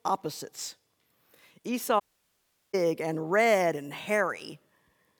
opposites. Esau big and red and hairy.